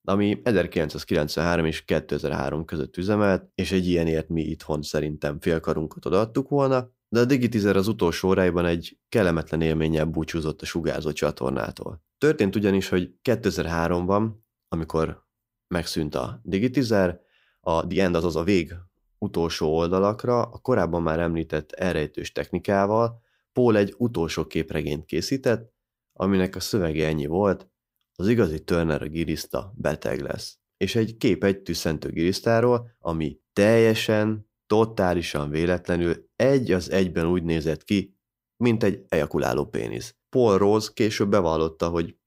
ami 1993 és 2003 között üzemelt, és egy ilyenért mi itthon szerintem félkarunkat adattuk volna, de a Digitizer az utolsó óráiban egy kellemetlen élménnyel búcsúzott a sugárzó csatornától. Történt ugyanis, hogy 2003-ban, amikor megszűnt a Digitizer, a The End, azaz a vég utolsó oldalakra, a korábban már említett elrejtős technikával, Pól egy utolsó képregényt készített, aminek a szövege ennyi volt, az igazi Turner a giriszta beteg lesz. És egy kép egy tűszentő girisztáról, ami teljesen totálisan véletlenül egy az egyben úgy nézett ki, mint egy ejakuláló pénisz. Paul Rose később bevallotta, hogy